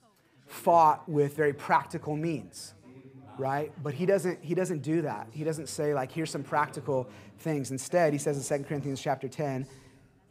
fought with very practical means. right, but he doesn't, he doesn't do that. he doesn't say, like, here's some practical things. instead, he says in 2 corinthians chapter 10,